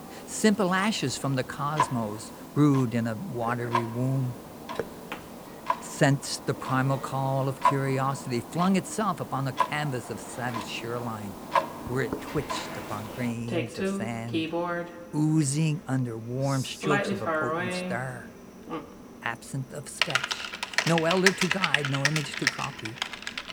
Simple ashes from the cosmos brewed in a watery womb. Since the primal call of curiosity flung itself upon the canvas of savage shoreline, where it twitched upon grains of sand, oozing under warm strokes of a potent star. Absent of sketch, no elder to guide, no image to copy.